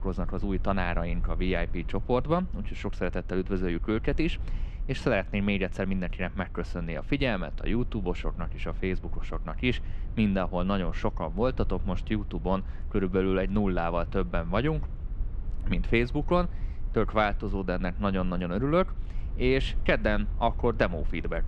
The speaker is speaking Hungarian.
az új tanáraink a VIP csoportban, úgyhogy sok szeretettel üdvözöljük őket is, és szeretném még egyszer mindenkinek megköszönni a figyelmet, a YouTube-osoknak is, a Facebook-osoknak is, mindenhol nagyon sokan voltatok, most YouTube-on körülbelül egy nullával többen vagyunk, mint Facebookon, tök változó, de ennek nagyon-nagyon örülök és kedden akkor demo feedback,